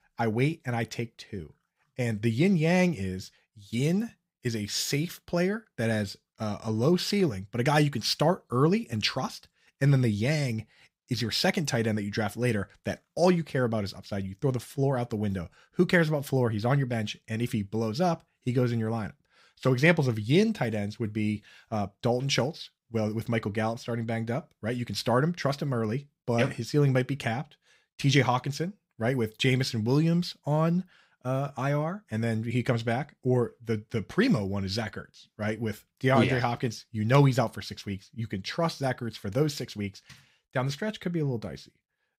I wait and I take two and the yin yang is yin is a safe player that has uh, a low ceiling, but a guy you can start early and trust. And then the yang is your second tight end that you draft later. That all you care about is upside. You throw the floor out the window. Who cares about floor? He's on your bench, and if he blows up, he goes in your lineup. So examples of yin tight ends would be uh, Dalton Schultz, well with Michael Gallup starting banged up, right? You can start him, trust him early, but yep. his ceiling might be capped. TJ Hawkinson, right with Jamison Williams on. Uh, IR and then he comes back, or the the primo one is Zach Ertz, right? With DeAndre yeah. Hopkins, you know he's out for six weeks. You can trust Zach Ertz for those six weeks. Down the stretch could be a little dicey.